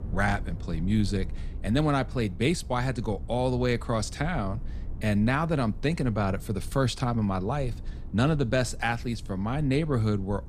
rap and play music and then when i played baseball i had to go all the way across town and now that i'm thinking about it for the first time in my life none of the best athletes from my neighborhood were